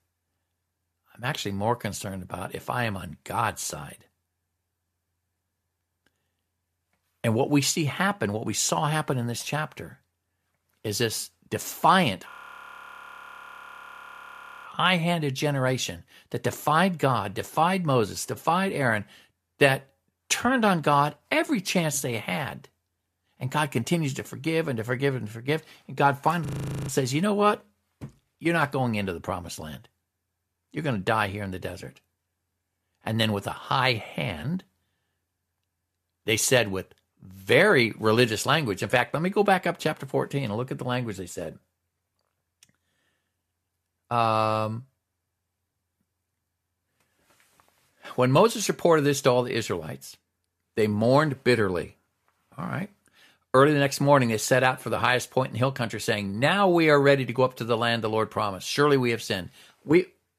I'm actually more concerned about if I am on God's side. And what we see happen, what we saw happen in this chapter, is this defiant, high handed generation that defied God, defied Moses, defied Aaron, that turned on God every chance they had. And God continues to forgive and to forgive and forgive. And God finally says, You know what? You're not going into the promised land. You're going to die here in the desert. And then with a high hand, they said with very religious language. In fact, let me go back up chapter fourteen and look at the language they said. Um, when Moses reported this to all the Israelites, they mourned bitterly. All right. Early the next morning, they set out for the highest point in the hill country, saying, "Now we are ready to go up to the land the Lord promised. Surely we have sinned. We,